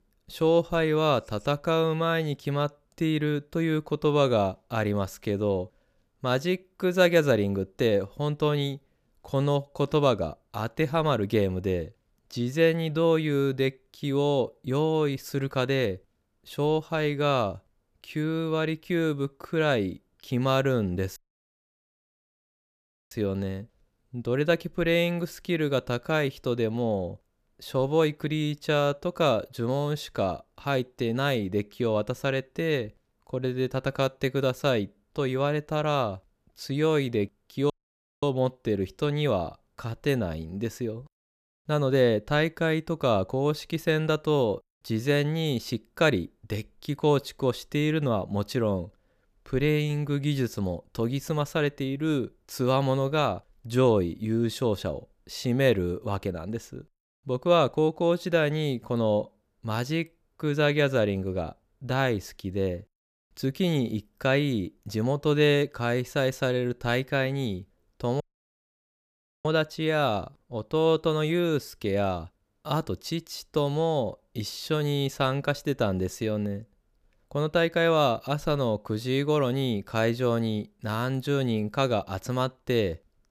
勝敗は戦う前に決まったいいるという言葉がありますけどマジック・ザ・ギャザリングって本当にこの言葉が当てはまるゲームで事前にどういうデッキを用意するかで勝敗が9割9分くらい決まるんですよね。どれだけプレイングスキルが高い人でもしょぼいクリーチャーとか呪文しか入ってないデッキを渡されてこれで戦ってくださいと言われたら強いデッキを持っている人には勝てないんですよなので大会とか公式戦だと事前にしっかりデッキ構築をしているのはもちろんプレイング技術も研ぎ澄まされている強者が上位優勝者を占めるわけなんです僕は高校時代にこのマジック・ザ・ギャザリングが大好きで月に一回地元で開催される大会に友達や弟の祐介やあと父とも一緒に参加してたんですよね。この大会は朝の9時頃に会場に何十人かが集まって